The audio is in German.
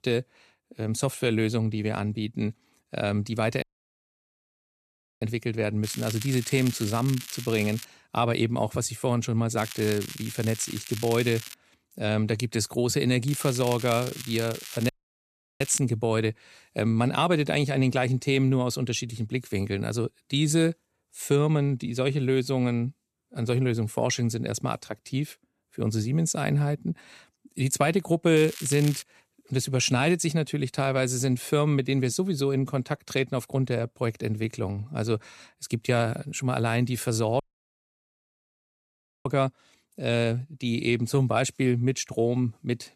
Softwarelösungen, die wir anbieten, die weiterentwickelt werden müssen. Also diese Themen zusammenzubringen. Aber eben auch, was ich vorhin schon mal sagte, wie vernetze ich Gebäude? Da gibt es große Energieversorger. Wir vernetzen Gebäude. Man arbeitet eigentlich an den gleichen Themen nur aus unterschiedlichen Blickwinkeln. Also diese Firmen, die solche Lösungen, an solchen Lösungen forschen, sind erstmal attraktiv für unsere Siemens-Einheiten. Die zweite Gruppe sind, das überschneidet sich natürlich teilweise, sind Firmen, mit denen wir sowieso in Kontakt treten aufgrund der Projektentwicklung. Also es gibt ja schon mal allein die Versorger, die eben zum Beispiel mit Strom, mit